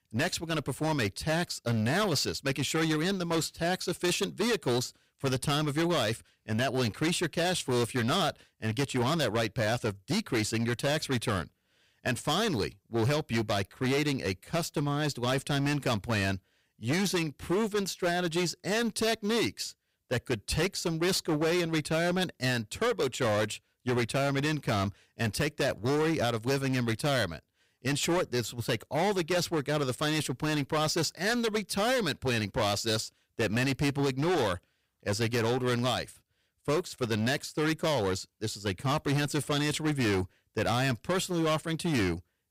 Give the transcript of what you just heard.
Next, we're going to perform a tax analysis, making sure you're in the most tax efficient vehicles for the time of your life. And that will increase your cash flow if you're not and get you on that right path of decreasing your tax return. And finally, we'll help you by creating a customized lifetime income plan using proven strategies and techniques that could take some risk away in retirement and turbocharge your retirement income and take that worry out of living in retirement. In short, this will take all the guesswork out of the financial planning process and the retirement planning process that many people ignore as they get older in life. Folks, for the next 30 callers, this is a comprehensive financial review. That I am personally offering to you